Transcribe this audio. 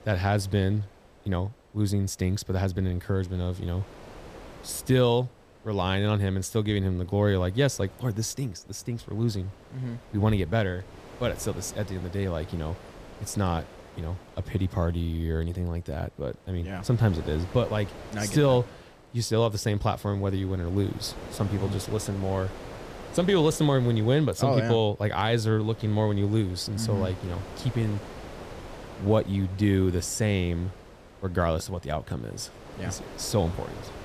that has been, you know, losing stinks, but that has been an encouragement of, you know, still relying on him and still giving him the glory. Like, yes, like, Lord, this stinks. This stinks. We're losing. Mm-hmm. We want to get better, but it's still this, at the end of the day, like, you know, it's not, you know, a pity party or anything like that. But I mean, yeah. sometimes it is. But, like, no, still, you still have the same platform whether you win or lose. Some people mm-hmm. just listen more. Some people listen more when you win, but some oh, people yeah. like eyes are looking more when you lose. And mm-hmm. so, like you know, keeping what you do the same regardless of what the outcome is, yeah, is so important. And it's